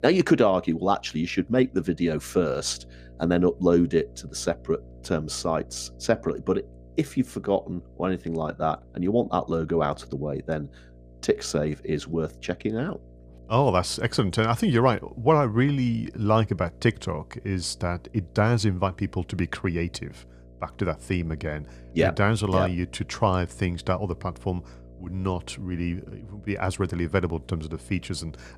Now you could argue, well actually you should make the video first and then upload it to the separate term sites separately. But if you've forgotten or anything like that and you want that logo out of the way, then Tick save is worth checking out oh, that's excellent. And i think you're right. what i really like about tiktok is that it does invite people to be creative back to that theme again. Yeah. it does allow yeah. you to try things that other platforms would not really would be as readily available in terms of the features and,